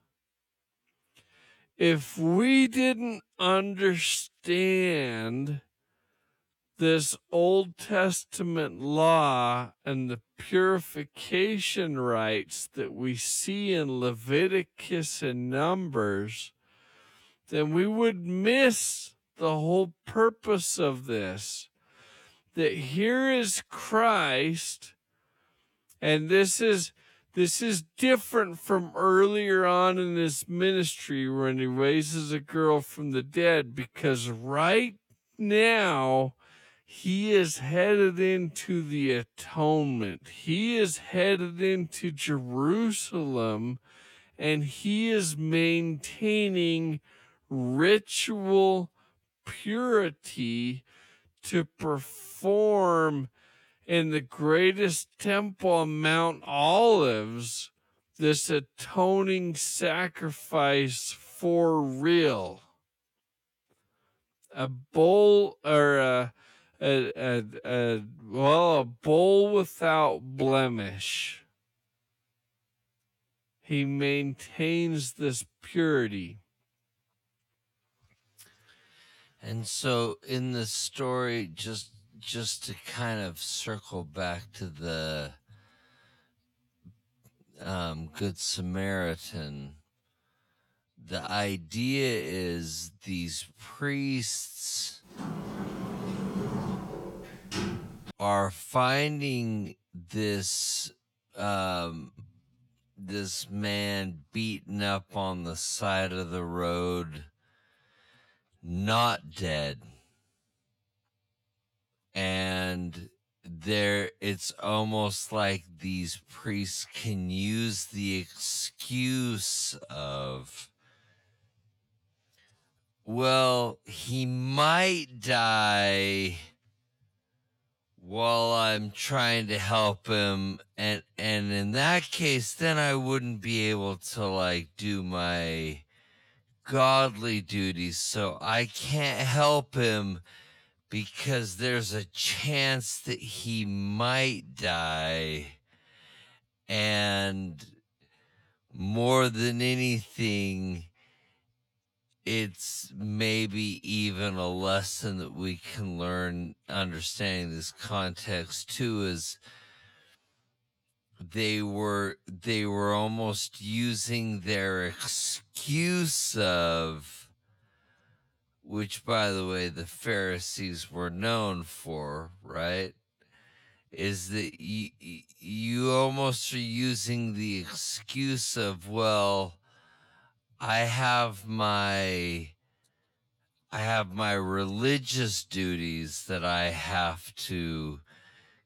if we didn't understand this old testament law and the purification rites that we see in leviticus and numbers then we would miss the whole purpose of this. That here is Christ, and this is this is different from earlier on in his ministry when he raises a girl from the dead. Because right now he is headed into the atonement. He is headed into Jerusalem, and he is maintaining ritual purity to perform in the greatest temple on Mount Olives this atoning sacrifice for real, a bowl or a, a, a, a well, a bowl without blemish. He maintains this purity, and so in the story, just, just to kind of circle back to the um, Good Samaritan, the idea is these priests are finding this um, this man beaten up on the side of the road, not dead, and there it's almost like these priests can use the excuse of, well, he might die while i'm trying to help him and, and in that case then i wouldn't be able to like do my godly duty so i can't help him because there's a chance that he might die and more than anything it's maybe even a lesson that we can learn understanding this context too is they were they were almost using their excuse of which by the way the pharisees were known for right is that y- you almost are using the excuse of well i have my I have my religious duties that I have to